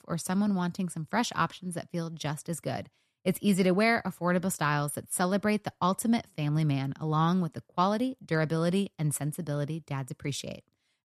or someone wanting some fresh options that feel just as good. It's easy to wear, affordable styles that celebrate the ultimate family man, along with the quality, durability, and sensibility dads appreciate.